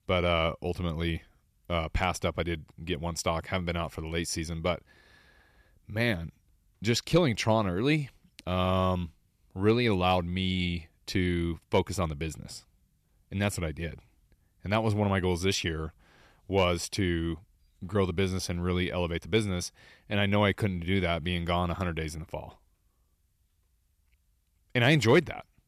but uh, ultimately uh, passed up. I did get one stock, haven't been out for the late season, but man. Just killing Tron early um, really allowed me to focus on the business, and that's what I did. And that was one of my goals this year: was to grow the business and really elevate the business. And I know I couldn't do that being gone hundred days in the fall. And I enjoyed that;